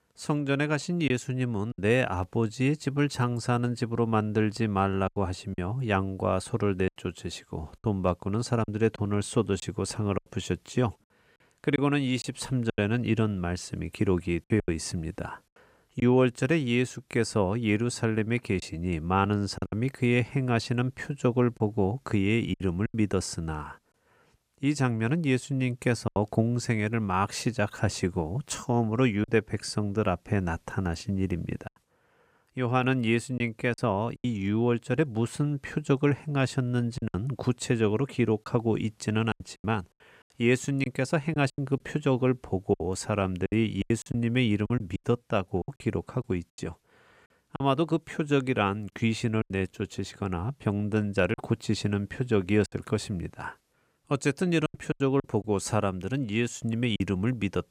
성전에 가신 예수님은 내 아버지의 집을 장사하는 집으로 만들지 말라고 하시며 양과 소를 내쫓으시고 돈 바꾸는 사람들의 돈을 쏟으시고 상을 엎으셨지요. 그리고는 23절에는 이런 말씀이 기록이 되어 있습니다. 유월절에 예수께서 예루살렘에 계시니 많은 사람이 그의 행하시는 표적을 보고 그의 이름을 믿었으나 이 장면은 예수님께서 공생애를 막 시작하시고 처음으로 유대 백성들 앞에 나타나신 일입니다. 요한은 예수님께서 이 유월절에 무슨 표적을 행하셨는지는 구체적으로 기록하고 있지는 않지만 예수님께서 행하신 그 표적을 보고 사람들이 예수님의 이름을 믿었다고 기록하고 있죠. 아마도 그 표적이란 귀신을 내쫓으시거나 병든 자를 고치시는 표적이었을 것입니다. 어쨌든 이런 표적을 보고 사람들은 예수님의 이름을